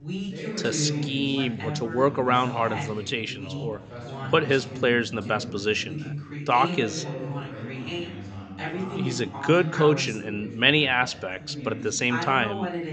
to scheme or to work around Harden's limitations or put his players in the best position? Doc is—he's a good coach in, in many aspects, but at the same time,